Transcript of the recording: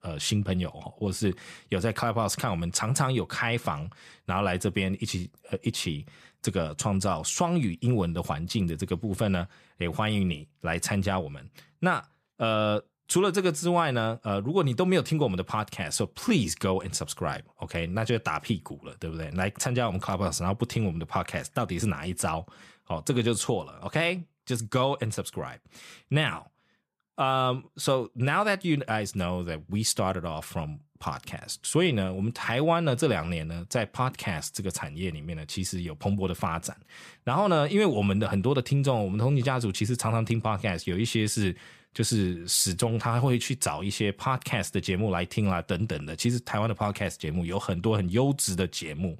呃新朋友，或者是有在 clubhouse 看我们，常常有开房，然后来这边一起、呃、一起。这个创造双语英文的环境的这个部分呢，也欢迎你来参加我们。那呃，除了这个之外呢，呃，如果你都没有听过我们的 podcast，so please go and subscribe，OK？、Okay? 那就要打屁股了，对不对？来参加我们 Clubhouse，然后不听我们的 podcast，到底是哪一招？好、哦，这个就错了，OK？Just、okay? go and subscribe now. Um, so now that you guys know that we started off from. podcast，所以呢，我们台湾呢这两年呢，在 podcast 这个产业里面呢，其实有蓬勃的发展。然后呢，因为我们的很多的听众，我们同济家族其实常常听 podcast，有一些是就是始终他会去找一些 podcast 的节目来听啦、啊、等等的。其实台湾的 podcast 节目有很多很优质的节目